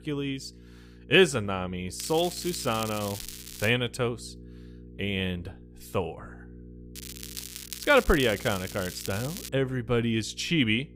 Izanami, Sol Susano. Thanatos and Thor. It's got a pretty iconic art style. Everybody is chibi.